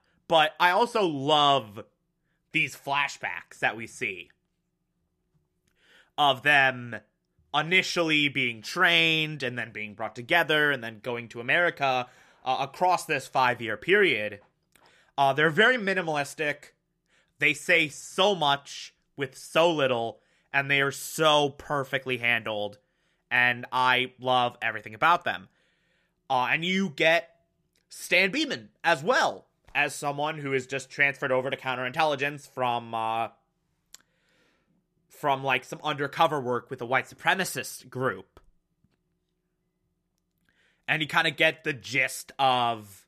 but I also love these flashbacks that we see of them initially being trained and then being brought together and then going to America uh, across this 5 year period uh, they're very minimalistic they say so much with so little and they are so perfectly handled and i love everything about them uh, and you get stan Beeman as well as someone who is just transferred over to counterintelligence from uh, from like some undercover work with a white supremacist group and you kind of get the gist of